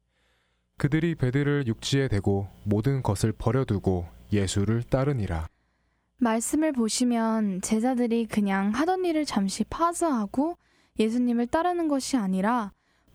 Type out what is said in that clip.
그들이 배들을 육지에 대고 모든 것을 버려두고 예수를 따르니라. 말씀을 보시면 제자들이 그냥 하던 일을 잠시 파수하고 예수님을 따르는 것이 아니라